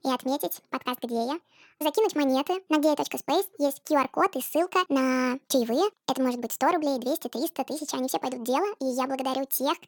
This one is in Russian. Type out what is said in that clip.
и отметить подкаст «Где я?». Закинуть монеты на «гдея.спейс». Есть QR-код и ссылка на чаевые. Это может быть 100 рублей, 200, 300, тысяч. Они все пойдут в дело. И я благодарю тех,